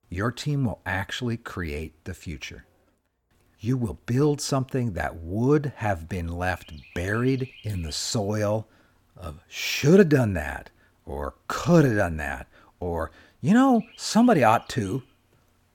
your team will actually create the future you will build something that would have been left buried in the soil of should have done that or could have done that or you know somebody ought to